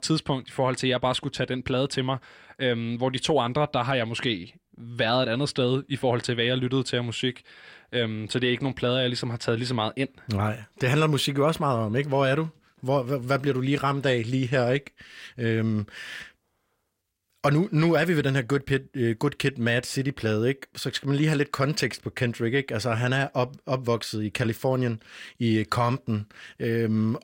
tidspunkt i forhold til, at jeg bare skulle tage den plade til mig, øhm, hvor de to andre, der har jeg måske været et andet sted i forhold til, hvad jeg lyttede til af musik. Um, så det er ikke nogen plader, jeg ligesom har taget lige så meget ind. Nej, det handler musik jo også meget om, ikke? Hvor er du? Hvor, hvad, bliver du lige ramt af lige her, ikke? Um, og nu, nu er vi ved den her Good, Pit, uh, Good, Kid Mad City-plade, ikke? Så skal man lige have lidt kontekst på Kendrick, ikke? Altså, han er op, opvokset i Kalifornien, i uh, Compton. Um,